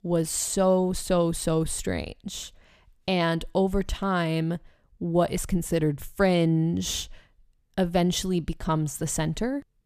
was so, so, so strange. And over time, what is considered fringe eventually becomes the center.